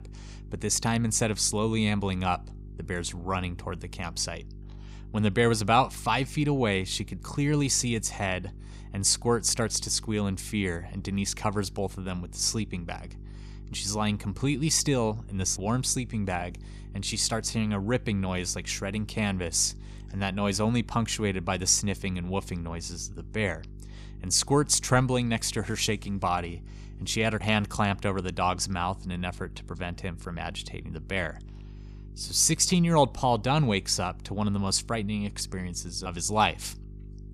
but this time instead of slowly ambling up the bear's running toward the campsite. When the bear was about 5 feet away, she could clearly see its head and Squirt starts to squeal in fear and Denise covers both of them with the sleeping bag. And she's lying completely still in this warm sleeping bag and she starts hearing a ripping noise like shredding canvas and that noise only punctuated by the sniffing and woofing noises of the bear. And Squirt's trembling next to her shaking body and she had her hand clamped over the dog's mouth in an effort to prevent him from agitating the bear. So, 16 year old Paul Dunn wakes up to one of the most frightening experiences of his life.